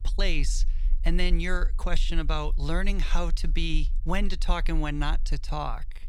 place, and then your question about learning how to be, when to talk, and when not to talk.